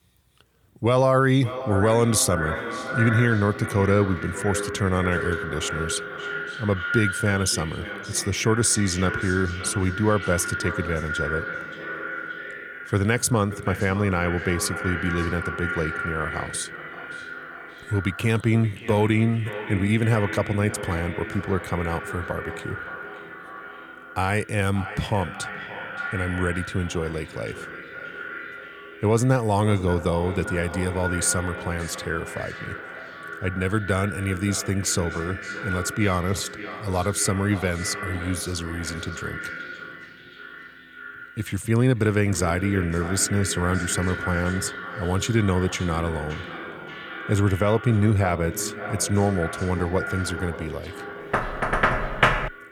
Well, Ari, we're well into summer. Even here in North Dakota, we've been forced to turn on our air conditioners. I'm a big fan of summer. It's the shortest season up here, so we do our best to take advantage of it. For the next month, my family and I will basically be living at the big lake near our house. We'll be camping, boating, and we even have a couple nights planned where people are coming out for a barbecue. I am pumped and I'm ready to enjoy lake life. It wasn't that long ago, though, that the idea of all these summer plans terrified me. I'd never done any of these things sober, and let's be honest, a lot of summer events are used as a reason to drink. If you're feeling a bit of anxiety or nervousness around your summer plans, I want you to know that you're not alone. As we're developing new habits, it's normal to wonder what things are going to be like.